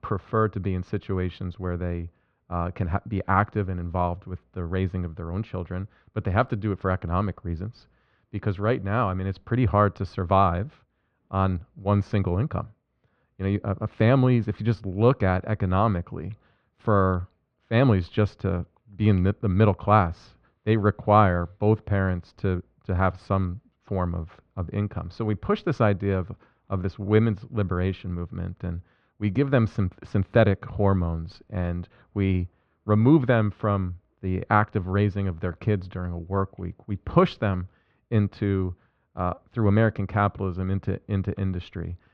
prefer to be in situations where they uh, can ha- be active and involved with the raising of their own children but they have to do it for economic reasons because right now i mean it's pretty hard to survive on one single income you know a, a families if you just look at economically for families just to be in the, the middle class they require both parents to to have some form of of income so we push this idea of of this women's liberation movement and we give them some synthetic hormones, and we remove them from the active raising of their kids during a work week. We push them into uh, through American capitalism into into industry,